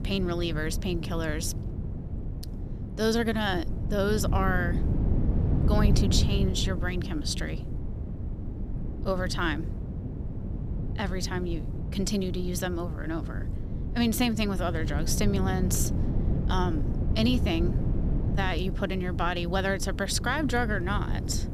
pain relievers painkillers those are gonna those are going to change your brain chemistry over time, every time you continue to use them over and over. I mean, same thing with other drugs, stimulants, um, anything that you put in your body, whether it's a prescribed drug or not,